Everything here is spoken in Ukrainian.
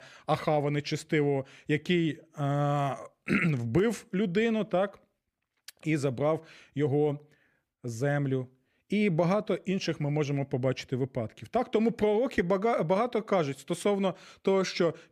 Ахава Нечистивого, який вбив людину так, і забрав його землю. І багато інших ми можемо побачити випадків. Так, тому пророки багато кажуть стосовно того, що